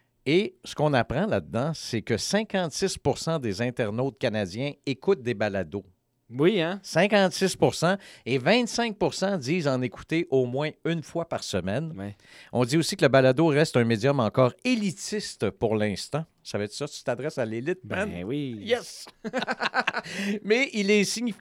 Et ce qu'on apprend là-dedans, c'est que 56 des internautes canadiens écoutent des balados. Oui, hein? 56 et 25 disent en écouter au moins une fois par semaine. Ouais. On dit aussi que le balado reste un médium encore élitiste pour l'instant. Ça veut dire ça, si tu t'adresses à l'élite, man. Ben. oui, yes. Mais il est